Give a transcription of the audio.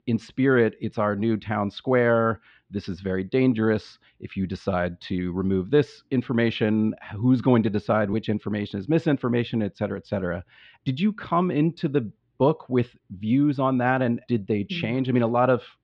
in spirit. It's our new town square. This is very dangerous. If you decide to remove this information, who's going to decide which information is misinformation, et cetera, et cetera? Did you come into the book with views on that and did they change? I mean, a lot of